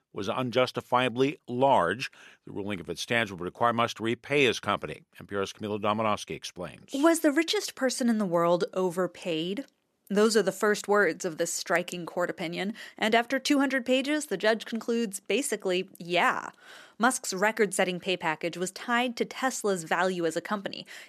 Was unjustifiably large. The ruling, if it stands, would require Must to repay his company. NPR's Camilo Dominovsky explains. Was the richest person in the world overpaid? Those are the first words of this striking court opinion. And after 200 pages, the judge concludes basically, yeah. Musk's record setting pay package was tied to Tesla's value as a company.